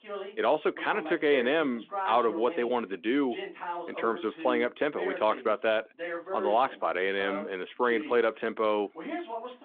it also kind of took Am out of what they wanted to do in terms of playing up tempo we talked about that on the lock spot Am in the spring had played up tempo